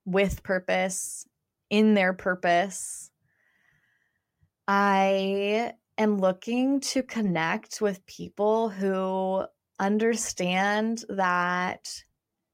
with purpose, in their purpose. I am looking to connect with people who understand that